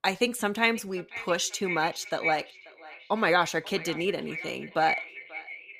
I think sometimes we push too much that, like, oh my gosh, our kid didn't eat anything, but